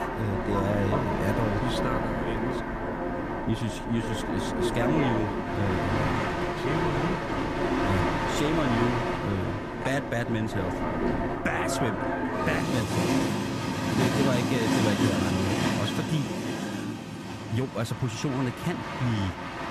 Det er, er dog... De snakker engelsk. I synes, on you, eller... Shame on you. Ja, shame on you. Bad, bad Men's Health. Bad swim. Bad Men's Health. Det, det, var ikke, det var ikke det, jeg regnede med. Også fordi... Jo, altså positionerne kan blive